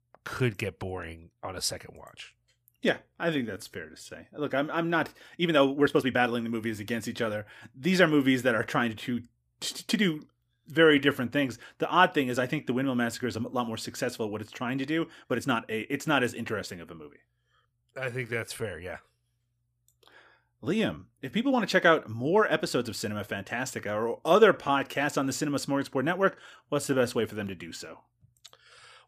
could get boring on a second watch yeah i think that's fair to say look i'm i'm not even though we're supposed to be battling the movies against each other these are movies that are trying to to, to do very different things the odd thing is i think the windmill massacre is a lot more successful at what it's trying to do but it's not a it's not as interesting of a movie i think that's fair yeah Liam, if people want to check out more episodes of Cinema Fantastica or other podcasts on the Cinema Smorgasbord Network, what's the best way for them to do so?